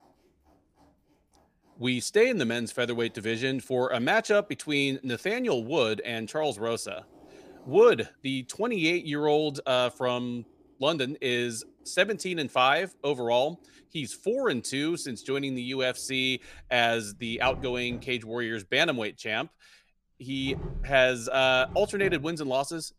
We stay in the men's featherweight division for a matchup between Nathaniel Wood and Charles Rosa. Wood, the 28 year old uh, from London, is 17 and 5 overall. He's 4 and 2 since joining the UFC as the outgoing Cage Warriors bantamweight champ. He has uh, alternated wins and losses